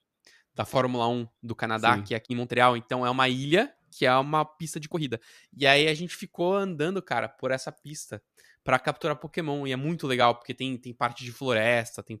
da Fórmula 1 do Canadá, Sim. que é aqui em Montreal. Então é uma ilha que é uma pista de corrida. E aí a gente ficou andando, cara, por essa pista para capturar Pokémon. E é muito legal, porque tem, tem parte de floresta, tem